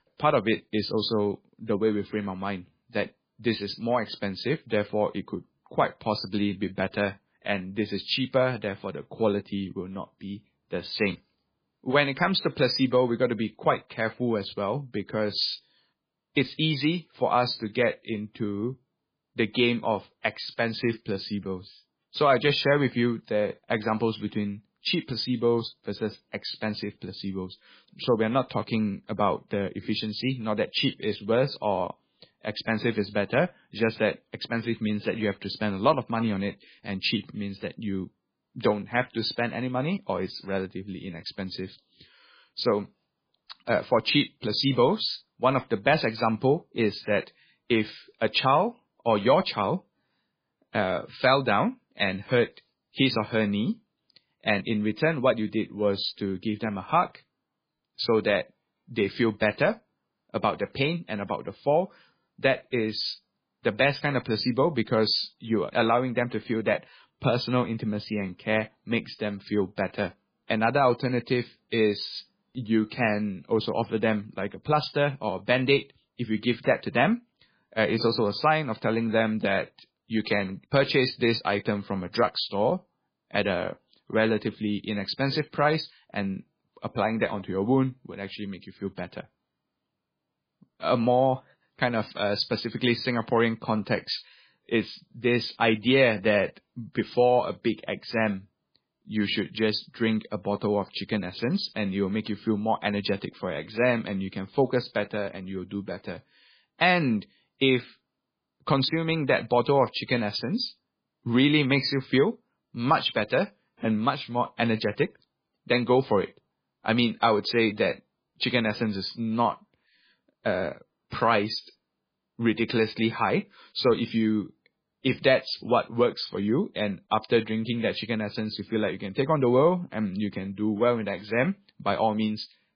Part of it is also the way we frame our mind that this is more expensive, therefore it could quite possibly be better, and this is cheaper, therefore the quality will not be the same. When it comes to placebo, we got to be quite careful as well because it's easy for us to get into the game of expensive placebos. So, I just share with you the examples between cheap placebos versus expensive placebos. So, we are not talking about the efficiency, not that cheap is worse or expensive is better, just that expensive means that you have to spend a lot of money on it and cheap means that you don't have to spend any money or it's relatively inexpensive so uh, for cheap placebos one of the best example is that if a child or your child uh, fell down and hurt his or her knee and in return what you did was to give them a hug so that they feel better about the pain and about the fall that is the best kind of placebo because you're allowing them to feel that Personal intimacy and care makes them feel better. Another alternative is you can also offer them like a plaster or a band aid. If you give that to them, uh, it's also a sign of telling them that you can purchase this item from a drugstore at a relatively inexpensive price and applying that onto your wound would actually make you feel better. A more kind of uh, specifically Singaporean context is this idea that. Before a big exam, you should just drink a bottle of chicken essence, and it will make you feel more energetic for your exam, and you can focus better, and you'll do better. And if consuming that bottle of chicken essence really makes you feel much better and much more energetic, then go for it. I mean, I would say that chicken essence is not uh, priced ridiculously high, so if you if that's what works for you, and after drinking that chicken essence, you feel like you can take on the world and you can do well in the exam, by all means,